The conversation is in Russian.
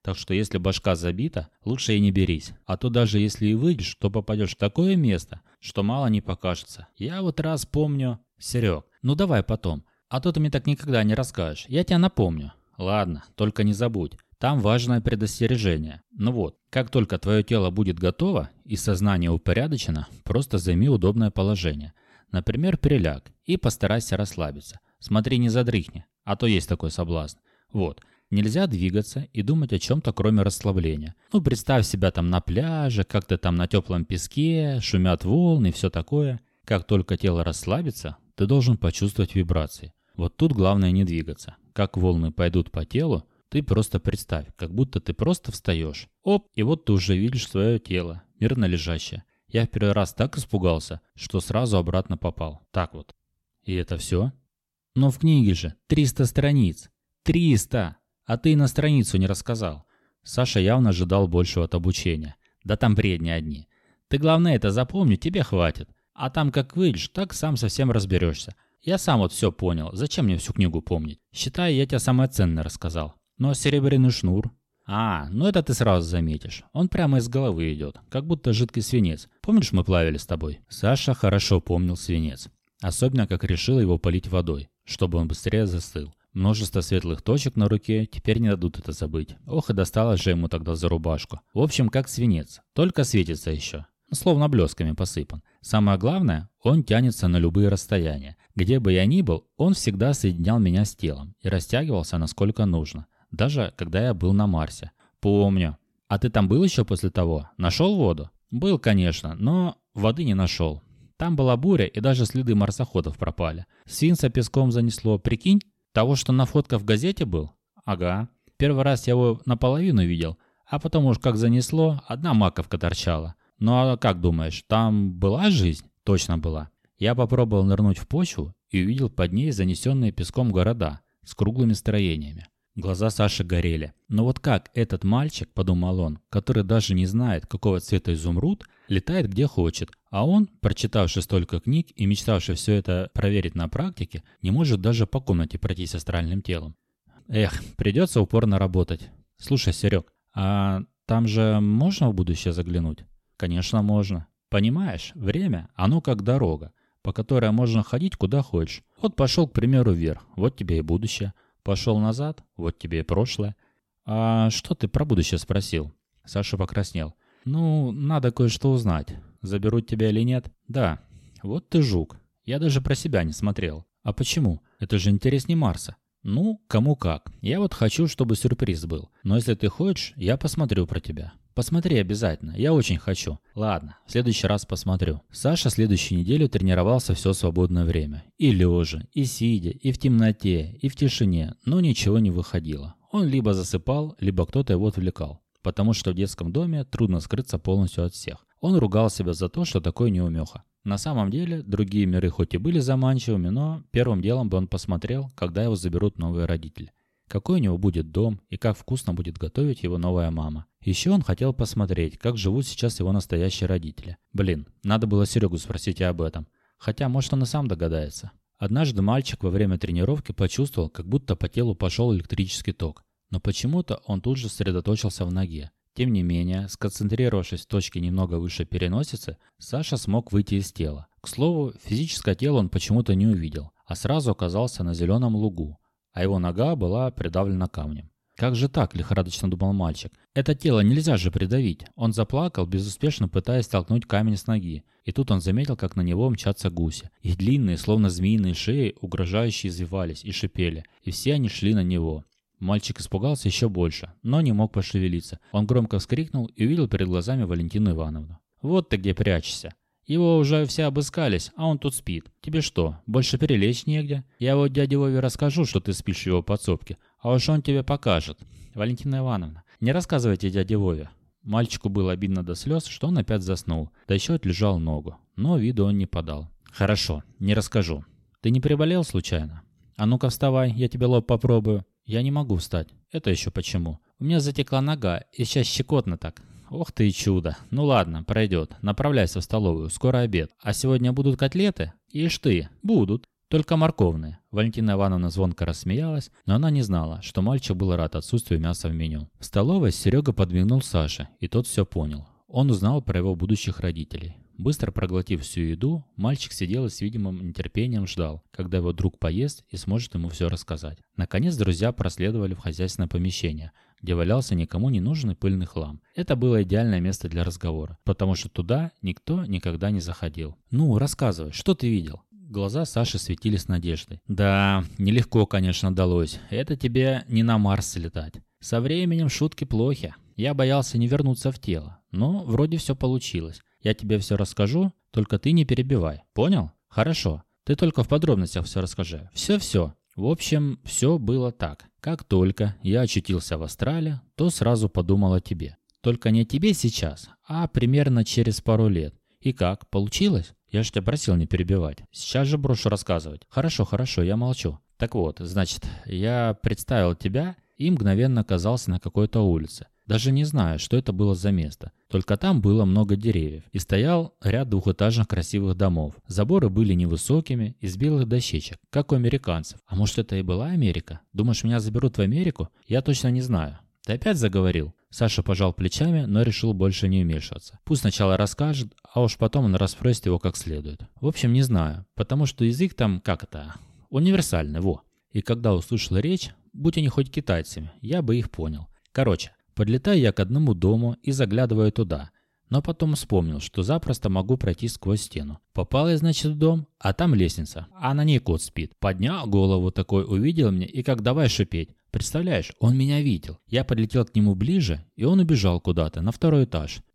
Так что если башка забита, лучше и не берись. А то даже если и выйдешь, то попадешь в такое место, что мало не покажется. Я вот раз помню... Серег, ну давай потом. А то ты мне так никогда не расскажешь. Я тебя напомню. Ладно, только не забудь. Там важное предостережение. Ну вот, как только твое тело будет готово и сознание упорядочено, просто займи удобное положение. Например, приляг и постарайся расслабиться. Смотри, не задрыхни, а то есть такой соблазн. Вот. Нельзя двигаться и думать о чем-то, кроме расслабления. Ну, представь себя там на пляже, как-то там на теплом песке, шумят волны и все такое. Как только тело расслабится, ты должен почувствовать вибрации. Вот тут главное не двигаться. Как волны пойдут по телу, ты просто представь, как будто ты просто встаешь. Оп, и вот ты уже видишь свое тело, мирно лежащее. Я в первый раз так испугался, что сразу обратно попал. Так вот. И это все? Но в книге же 300 страниц. 300! А ты и на страницу не рассказал. Саша явно ожидал большего от обучения. Да там предние одни. Ты главное это запомни, тебе хватит. А там как выйдешь, так сам совсем разберешься. Я сам вот все понял, зачем мне всю книгу помнить? Считай, я тебе самое ценное рассказал. Но ну, а серебряный шнур... А, ну это ты сразу заметишь. Он прямо из головы идет, как будто жидкий свинец. Помнишь, мы плавили с тобой? Саша хорошо помнил свинец. Особенно, как решил его полить водой чтобы он быстрее застыл. Множество светлых точек на руке теперь не дадут это забыть. Ох и досталось же ему тогда за рубашку. В общем, как свинец. Только светится еще. Словно блесками посыпан. Самое главное, он тянется на любые расстояния. Где бы я ни был, он всегда соединял меня с телом. И растягивался насколько нужно. Даже когда я был на Марсе. Помню. А ты там был еще после того? Нашел воду? Был, конечно, но воды не нашел. Там была буря, и даже следы марсоходов пропали. Свинца песком занесло. Прикинь, того, что на фотках в газете был? Ага. Первый раз я его наполовину видел, а потом уж как занесло, одна маковка торчала. Ну а как думаешь, там была жизнь? Точно была. Я попробовал нырнуть в почву и увидел под ней занесенные песком города с круглыми строениями. Глаза Саши горели. Но вот как этот мальчик, подумал он, который даже не знает, какого цвета изумруд, летает где хочет, а он, прочитавший столько книг и мечтавший все это проверить на практике, не может даже по комнате пройти с астральным телом. Эх, придется упорно работать. Слушай, Серег, а там же можно в будущее заглянуть? Конечно можно. Понимаешь, время, оно как дорога, по которой можно ходить куда хочешь. Вот пошел, к примеру, вверх. Вот тебе и будущее. Пошел назад. Вот тебе и прошлое. А что ты про будущее спросил? Саша покраснел. Ну, надо кое-что узнать. Заберут тебя или нет? Да. Вот ты жук. Я даже про себя не смотрел. А почему? Это же интереснее Марса. Ну, кому как. Я вот хочу, чтобы сюрприз был. Но если ты хочешь, я посмотрю про тебя. Посмотри обязательно. Я очень хочу. Ладно, в следующий раз посмотрю. Саша следующую неделю тренировался все свободное время. И лежа, и сидя, и в темноте, и в тишине. Но ничего не выходило. Он либо засыпал, либо кто-то его отвлекал. Потому что в детском доме трудно скрыться полностью от всех. Он ругал себя за то, что такой неумеха. На самом деле, другие миры хоть и были заманчивыми, но первым делом бы он посмотрел, когда его заберут новые родители. Какой у него будет дом и как вкусно будет готовить его новая мама. Еще он хотел посмотреть, как живут сейчас его настоящие родители. Блин, надо было Серегу спросить и об этом. Хотя, может, он и сам догадается. Однажды мальчик во время тренировки почувствовал, как будто по телу пошел электрический ток. Но почему-то он тут же сосредоточился в ноге. Тем не менее, сконцентрировавшись в точке немного выше переносицы, Саша смог выйти из тела. К слову, физическое тело он почему-то не увидел, а сразу оказался на зеленом лугу, а его нога была придавлена камнем. «Как же так?» – лихорадочно думал мальчик. «Это тело нельзя же придавить!» Он заплакал, безуспешно пытаясь столкнуть камень с ноги. И тут он заметил, как на него мчатся гуси. Их длинные, словно змеиные шеи, угрожающие извивались и шипели. И все они шли на него. Мальчик испугался еще больше, но не мог пошевелиться. Он громко вскрикнул и увидел перед глазами Валентину Ивановну. «Вот ты где прячешься!» «Его уже все обыскались, а он тут спит. Тебе что, больше перелечь негде?» «Я вот дяде Вове расскажу, что ты спишь в его подсобке, а уж он тебе покажет». «Валентина Ивановна, не рассказывайте дяде Вове». Мальчику было обидно до слез, что он опять заснул, да еще отлежал ногу, но виду он не подал. «Хорошо, не расскажу. Ты не приболел случайно?» «А ну-ка вставай, я тебе лоб попробую». Я не могу встать. Это еще почему? У меня затекла нога, и сейчас щекотно так. Ох ты и чудо. Ну ладно, пройдет. Направляйся в столовую, скоро обед. А сегодня будут котлеты? Ишь ты, будут. Только морковные. Валентина Ивановна звонко рассмеялась, но она не знала, что мальчик был рад отсутствию мяса в меню. В столовой Серега подмигнул Саше, и тот все понял. Он узнал про его будущих родителей. Быстро проглотив всю еду, мальчик сидел и с видимым нетерпением ждал, когда его друг поест и сможет ему все рассказать. Наконец друзья проследовали в хозяйственное помещение, где валялся никому не нужный пыльный хлам. Это было идеальное место для разговора, потому что туда никто никогда не заходил. «Ну, рассказывай, что ты видел?» Глаза Саши светились надеждой. «Да, нелегко, конечно, удалось. Это тебе не на Марс летать. Со временем шутки плохи. Я боялся не вернуться в тело, но вроде все получилось». Я тебе все расскажу, только ты не перебивай. Понял? Хорошо. Ты только в подробностях все расскажи. Все-все. В общем, все было так. Как только я очутился в Австралии, то сразу подумал о тебе. Только не о тебе сейчас, а примерно через пару лет. И как? Получилось? Я же тебя просил не перебивать. Сейчас же брошу рассказывать. Хорошо, хорошо, я молчу. Так вот, значит, я представил тебя и мгновенно оказался на какой-то улице. Даже не знаю, что это было за место. Только там было много деревьев. И стоял ряд двухэтажных красивых домов. Заборы были невысокими, из белых дощечек, как у американцев. А может это и была Америка? Думаешь, меня заберут в Америку? Я точно не знаю. Ты опять заговорил? Саша пожал плечами, но решил больше не вмешиваться. Пусть сначала расскажет, а уж потом он расспросит его как следует. В общем, не знаю. Потому что язык там, как это, универсальный, во. И когда услышал речь, будь они хоть китайцами, я бы их понял. Короче, Подлетаю я к одному дому и заглядываю туда. Но потом вспомнил, что запросто могу пройти сквозь стену. Попал я, значит, в дом, а там лестница, а на ней кот спит. Поднял голову такой, увидел меня и как давай шипеть. Представляешь, он меня видел. Я подлетел к нему ближе, и он убежал куда-то, на второй этаж.